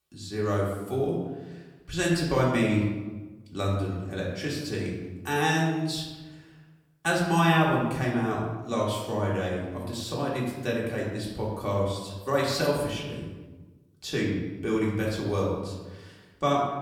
presented by me, London Electricity. And as my album came out last Friday, I've decided to dedicate this podcast very selfishly to building better worlds. But